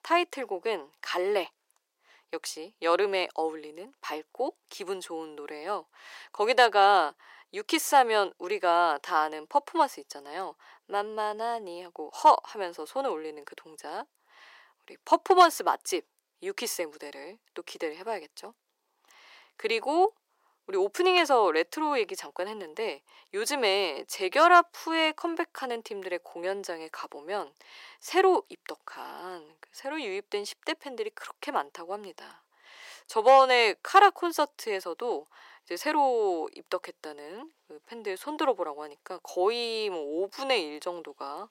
타이틀곡은 갈래. 역시 여름에 어울리는 밝고 기분 좋은 노래예요. 거기다가 유키스 하면 우리가 다 아는 퍼포먼스 있잖아요. 만만하니 하고 허 하면서 손을 올리는 그 동작. 우리 퍼포먼스 맛집 유키스의 무대를 또 기대를 해봐야겠죠. 그리고 우리 오프닝에서 레트로 얘기 잠깐 했는데 요즘에 재결합 후에 컴백하는 팀들의 공연장에 가 보면 새로 입덕한 그 새로 유입된 10대 팬들이 그렇게 많다고 합니다. 저번에 카라 콘서트에서도 이제 새로 입덕했다는 팬들 손 들어보라고 하니까 거의 뭐 5분의 1 정도가